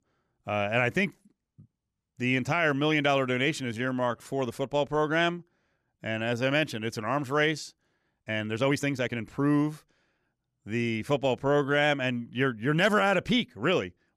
uh, and I think the entire million-dollar donation is earmarked for the football program. And as I mentioned, it's an arms race, and there's always things that can improve the football program. And you're you're never at a peak, really,